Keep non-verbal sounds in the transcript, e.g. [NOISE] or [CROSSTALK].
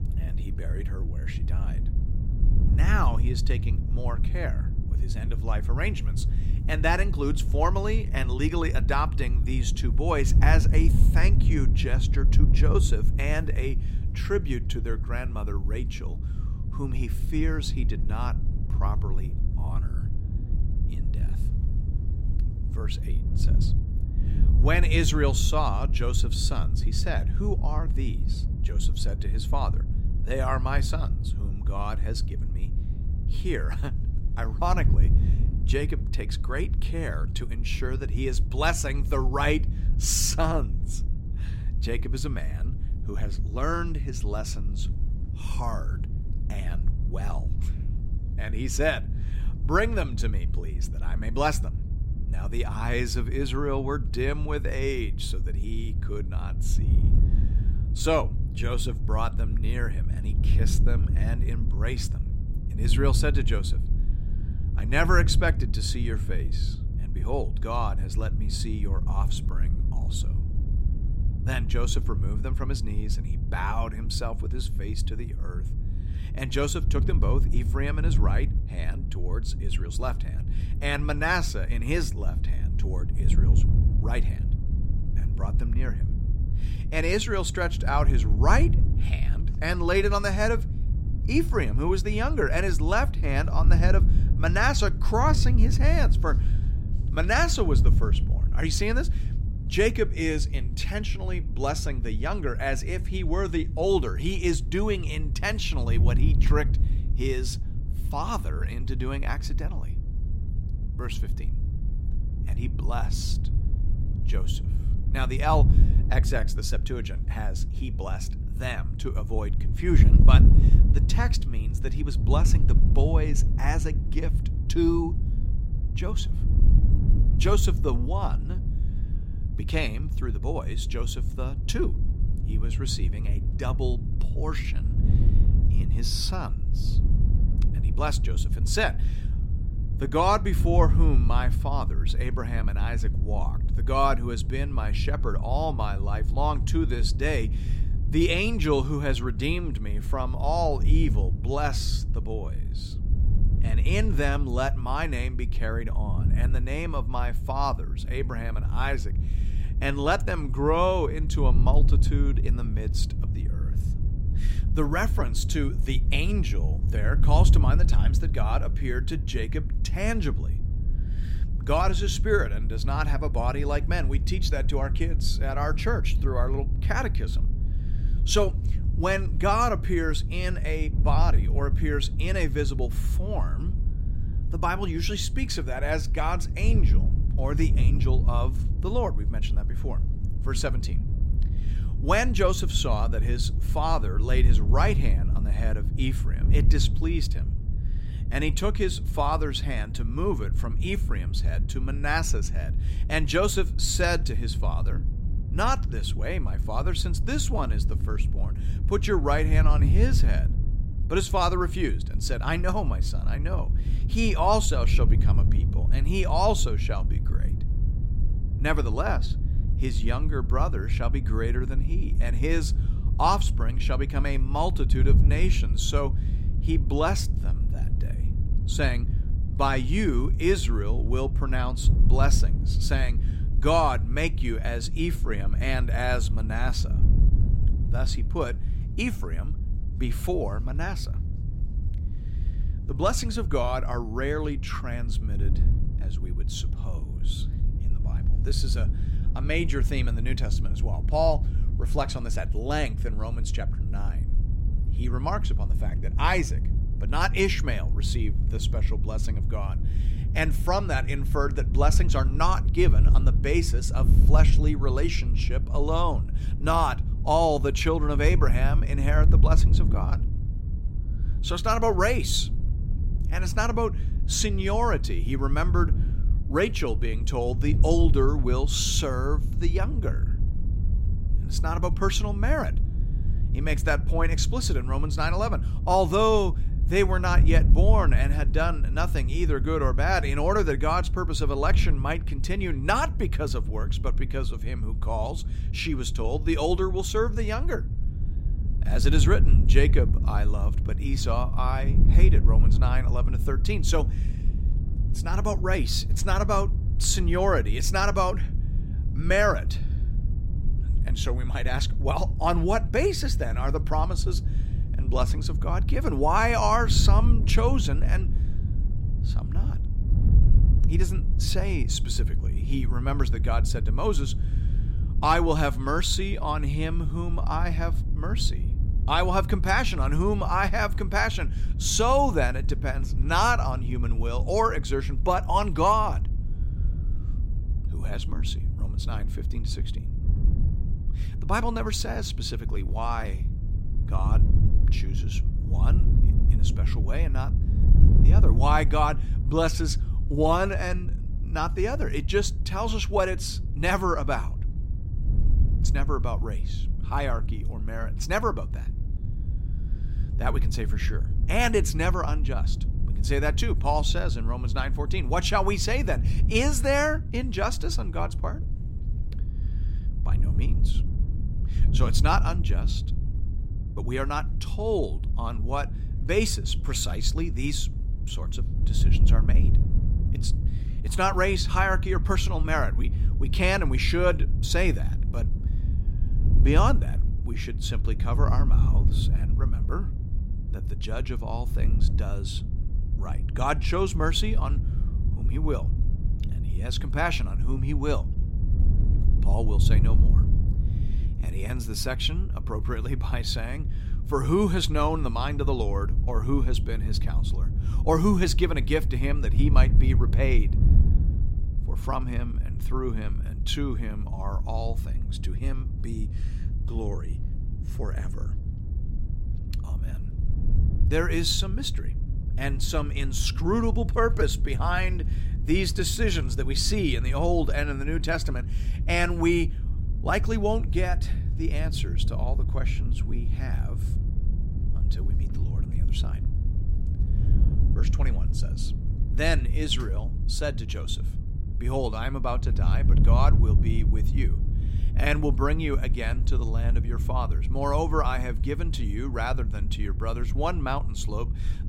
and he buried her where she died. Now he is taking more care with his end of life arrangements, and that includes formally and legally adopting these two boys as a thank you gesture to Joseph and a tribute to their grandmother Rachel, whom he fears he did not properly honor in death. Verse 8 says When Israel saw Joseph's sons, he said, Who are these? Joseph said to his father, they are my sons, whom God has given me here. [LAUGHS] Ironically, Jacob takes great care to ensure that he is blessing the right sons. Jacob is a man who has learned his lessons hard and well. And he said, Bring them to me, please, that I may bless them. Now the eyes of Israel were dim with age, so that he could not see. So Joseph brought them near him, and he kissed them and embraced them. And Israel said to Joseph, I never expected to see your face, and behold, God has let me see your offspring also. Then Joseph removed them from his knees, and he bowed himself with his face to the earth. And Joseph took them both, Ephraim in his right hand towards Israel's left hand, and Manasseh in his left hand toward Israel's right hand, and brought them near him. And Israel stretched out his right hand and laid it on the head of Ephraim, who was the younger, and his left hand on the head of Manasseh, crossing his hands. For Manasseh was the firstborn. Are you seeing this? Jacob is intentionally blessing the younger as if he were the older. He is doing intentionally what he tricked his father into doing accidentally. Verse 15. And he blessed Joseph. Now, the LXX, the Septuagint, has he blessed them to avoid confusion, but the text means that he was blessing the boys as a gift to Joseph. Joseph the one became, through the boys, Joseph the two. He was receiving a double portion in his sons. And he blessed Joseph and said, the God before whom my fathers, Abraham and Isaac, walked, the God who has been my shepherd all my life, long to this day, the angel who has redeemed me from all evil, bless the boys. And in them let my name be carried on, and the name of my fathers, Abraham and Isaac, and let them grow into a multitude in the midst of the earth. The reference to the angel there calls to mind the times that God appeared to Jacob tangibly. God is a spirit and does not have a body like men. We teach that to our kids at our church through our little catechism. So when God appears in a body or appears in a visible form, the Bible usually speaks of that as God's angel or the angel of the Lord. We've mentioned that before. Verse 17. When Joseph saw that his father laid his right hand on the head of Ephraim, it displeased him. And he took his father's hand to move it from Ephraim's head to Manasseh's head. And Joseph said to his father, Not this way, my father, since this one is the firstborn. Put your right hand on his head. But his father refused and said, I know, my son, I know. He also shall become a people, and he also shall be great. Nevertheless, his younger brother shall be greater than he, and his offspring shall become a multitude of nations. So he blessed them that day, saying, By you Israel will pronounce blessings, saying, God make you as Ephraim and as Manasseh. Thus he put Ephraim before Manasseh. The blessings of God are rarely transmitted as we would suppose in the Bible. This is a a major theme in the New Testament as well. Paul reflects on this at length in Romans chapter 9. He remarks upon the fact that Isaac, but not Ishmael, received the special blessing of God and from that inferred that blessings are not given on the basis of fleshly relationship alone. Not all the children of Abraham inherit the blessings of God. So it's not about race, and it's not about seniority. He remembered Rachel being told, The older will serve the younger. And it's not about personal merit. He makes that point explicit in Romans 9 11. Although they were not yet born and had done nothing either good or bad, in order that God's purpose of election might continue, not because of works, but because of Him who calls, she was told, The older will serve the younger. As it is written, Jacob I loved, but Esau I hated. Romans 9 11 13. So, it's not about race. It's not about seniority. It's not about merit. And so we might ask well, on what basis then are the promises and blessings of God given? Why are some chosen and some not? He doesn't say specifically. He remembers that God said to Moses, I will have mercy on him whom I have mercy. I will have compassion on whom I have compassion, so then it depends not on human will or exertion, but on God who has mercy. Romans nine, fifteen to sixteen. The Bible never says specifically why God chooses one in a special way and not the other, why God blesses one and not the other. It just tells us what it's never about. It's never about race, hierarchy, or merit. It's never about that. That we can say for sure. And it's never unjust. We can say that too. Paul says in Romans 9 14, what shall we say then? Is there injustice on God's part? By no means. So it's not unjust, but we are not told on what basis precisely these sorts of decisions are made. It's it's not race, hierarchy, or personal merit. We we can and we should say that, but Beyond that, we should simply cover our mouths and remember that the Judge of all things does right. God shows mercy on whom He will, and He has compassion on whom He will. Paul will say no more. And he ends the section appropriately by saying, For who has known the mind of the Lord, or who has been His counselor, or who has given a gift to Him that He might be repaid? For from him and through him and to him are all things. To him be glory forever. Amen. There is some mystery and some inscrutable purpose behind these decisions that we see in the Old and in the New Testament. And we likely won't get the answers to all the questions we have until we meet the Lord on the other side. Verse 21 says Then Israel said to Joseph, Behold, I am about to die, but God will be with you, and will bring you again to the land of your fathers. Moreover, I have given to you, rather than to your brothers, one mountain slope